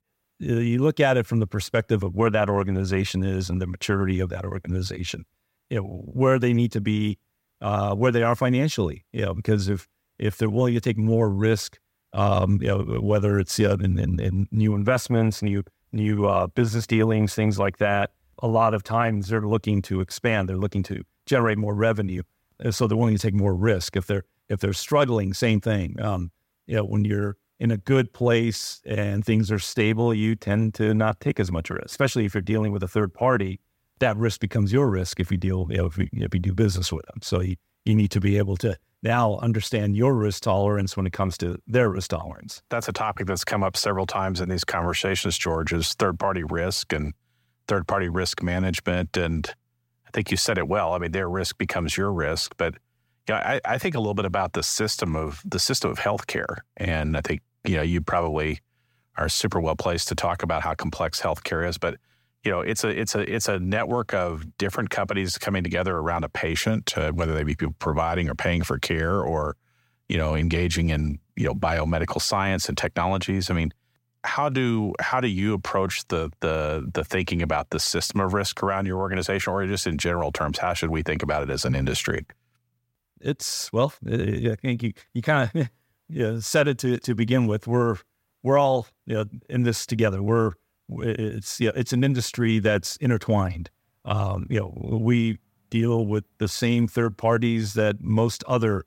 you look at it from the perspective of where that organization is and the maturity of that organization, you know, where they need to be, uh, where they are financially, you know, because if if they're willing to take more risk, um, you know, whether it's you know, in, in, in new investments, new new uh, business dealings, things like that, a lot of times they're looking to expand. They're looking to generate more revenue, so they're willing to take more risk. If they're if they're struggling, same thing. Um, you know, when you're in a good place and things are stable, you tend to not take as much risk. Especially if you're dealing with a third party, that risk becomes your risk if you deal you know, if, you, if you do business with them. So you, you need to be able to. Now understand your risk tolerance when it comes to their risk tolerance. That's a topic that's come up several times in these conversations, George, is third-party risk and third-party risk management. And I think you said it well. I mean, their risk becomes your risk. But you know, I, I think a little bit about the system of the system of healthcare. And I think you know, you probably are super well placed to talk about how complex healthcare is, but you know it's a it's a it's a network of different companies coming together around a patient uh, whether they be people providing or paying for care or you know engaging in you know biomedical science and technologies i mean how do how do you approach the the the thinking about the system of risk around your organization or just in general terms how should we think about it as an industry it's well i think you kind of yeah said it to, to begin with we're we're all you know in this together we're it's yeah, it's an industry that's intertwined. Um, you know, we deal with the same third parties that most other